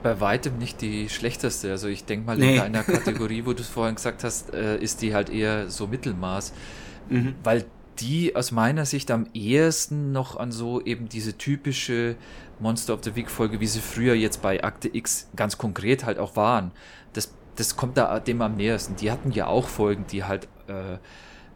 bei weitem nicht die schlechteste. Also ich denke mal, nee. in einer Kategorie, wo du es vorhin gesagt hast, äh, ist die halt eher so Mittelmaß. Mhm. Weil die aus meiner Sicht am ehesten noch an so eben diese typische Monster auf der week Folge, wie sie früher jetzt bei Akte X ganz konkret halt auch waren. Das, das kommt da dem am nähersten. Die hatten ja auch Folgen, die halt äh,